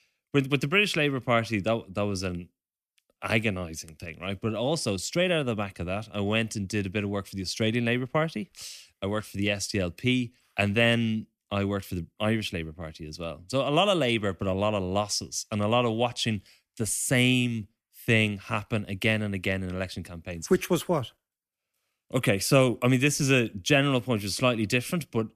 with the British Labour Party that that was an agonising thing, right? But also straight out of the back of that, I went and did a bit of work for the Australian Labor Party. I worked for the SDLP and then I worked for the Irish Labour Party as well. So a lot of Labour, but a lot of losses and a lot of watching the same thing happen again and again in election campaigns. Which was what? Okay, so I mean, this is a general point, which is slightly different, but